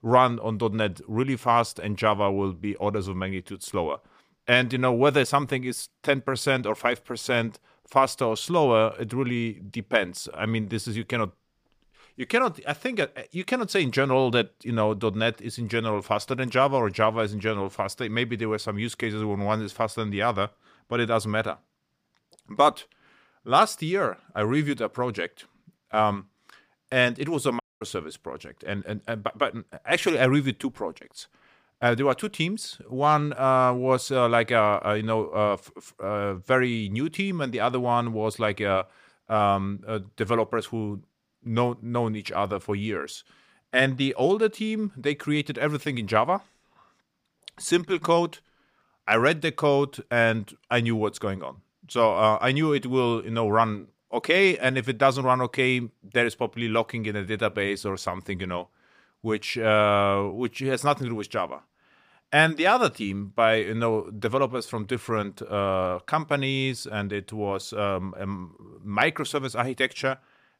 run on .NET really fast and Java will be orders of magnitude slower. And you know whether something is ten percent or five percent faster or slower, it really depends. I mean this is you cannot. You cannot. I think you cannot say in general that you know .NET is in general faster than Java or Java is in general faster. Maybe there were some use cases when one is faster than the other, but it doesn't matter. But last year I reviewed a project, um, and it was a microservice project. And and, and but, but actually I reviewed two projects. Uh, there were two teams. One uh, was uh, like a, a you know a f- a very new team, and the other one was like a, um, a developers who. Known, known each other for years, and the older team they created everything in Java, simple code. I read the code and I knew what's going on, so uh, I knew it will you know run okay. And if it doesn't run okay, there is probably locking in a database or something, you know, which uh, which has nothing to do with Java. And the other team by you know developers from different uh, companies, and it was um, a microservice architecture